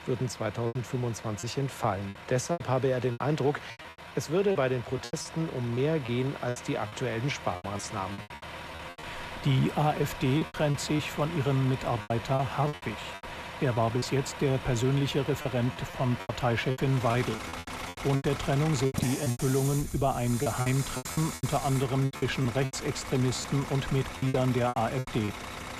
würden 2025 entfallen. Deshalb habe er den Eindruck, es würde bei den Protesten um mehr gehen als die aktuellen Sparmaßnahmen. Die AfD trennt sich von ihrem Mitarbeiter Hartwig. Er war bis jetzt der persönliche Referent von Parteichefin Weidel. Grund der Trennung sind die Enthüllungen über ein Geheimtreffen unter anderem zwischen Rechtsextremisten und Mitgliedern der AfD.